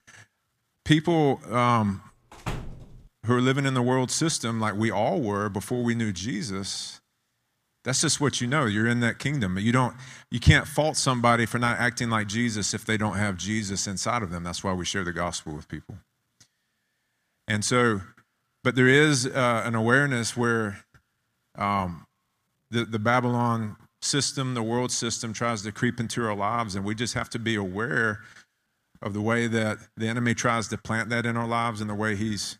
people um, who are living in the world system, like we all were before we knew Jesus, that's just what you know. You're in that kingdom. But you don't you can't fault somebody for not acting like Jesus if they don't have Jesus inside of them. That's why we share the gospel with people. And so. But there is uh, an awareness where um, the, the Babylon system, the world system, tries to creep into our lives. And we just have to be aware of the way that the enemy tries to plant that in our lives and the way he's